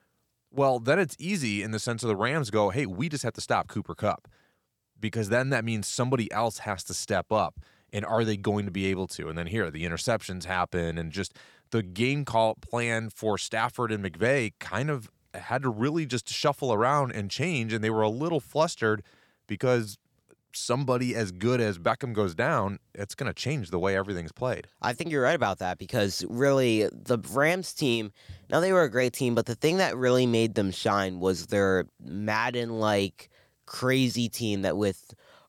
well, then it's easy in the sense of the Rams go, hey, we just have to stop Cooper Cup. Because then that means somebody else has to step up and are they going to be able to? And then here the interceptions happen and just the game call plan for Stafford and McVay kind of had to really just shuffle around and change. And they were a little flustered because Somebody as good as Beckham goes down, it's gonna change the way everything's played. I think you're right about that because really the Rams team, now they were a great team, but the thing that really made them shine was their Madden-like crazy team that with